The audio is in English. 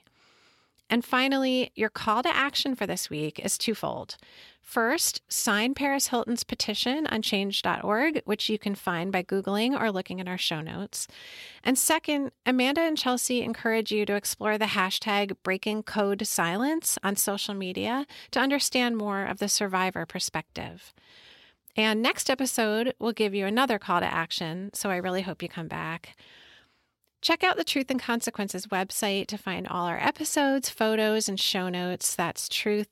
And finally, your call to action for this week is twofold. First, sign Paris Hilton's petition on change.org, which you can find by googling or looking at our show notes. And second, Amanda and Chelsea encourage you to explore the hashtag #breakingcodesilence on social media to understand more of the survivor perspective. And next episode will give you another call to action, so I really hope you come back check out the truth and consequences website to find all our episodes photos and show notes that's truth